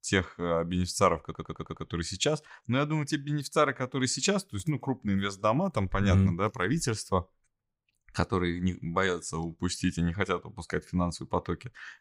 тех бенефициаров, которые сейчас. Но я думаю, те бенефициары, которые сейчас, то есть ну, крупные инвестдома, там, понятно, mm. да, правительство, которые не боятся упустить и не хотят упускать финансовые потоки